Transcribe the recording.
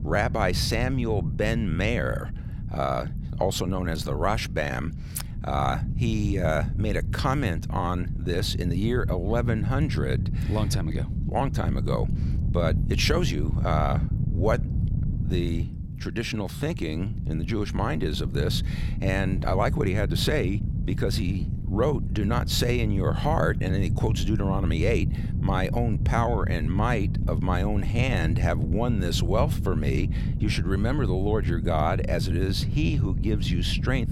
Rabbi Samuel Ben Meir, uh, also known as the Rosh Bam. Uh, he uh, made a comment on this in the year 1100. Long time ago. Long time ago. But it shows you uh, what the. Traditional thinking in the Jewish mind is of this. And I like what he had to say because he wrote, Do not say in your heart, and then he quotes Deuteronomy 8, My own power and might of my own hand have won this wealth for me. You should remember the Lord your God, as it is He who gives you